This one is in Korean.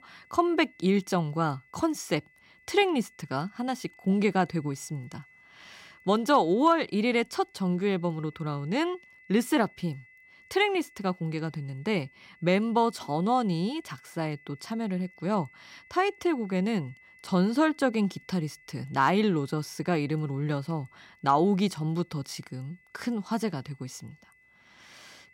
컴백 일정과 컨셉, 트랙리스트가 하나씩 공개가 되고 있습니다. 먼저 5월 1일에 첫 정규앨범으로 돌아오는 르스라핌. 트랙리스트가 공개가 됐는데 멤버 전원이 작사에 또 참여를 했고요. 타이틀곡에는 전설적인 기타리스트, 나일 로저스가 이름을 올려서 나오기 전부터 지금 큰 화제가 되고 있습니다.